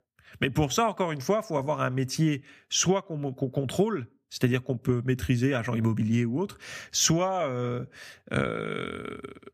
mais pour ça encore une fois il faut avoir un métier soit qu'on, qu'on contrôle c'est-à-dire qu'on peut maîtriser agent immobilier ou autre soit euh, euh,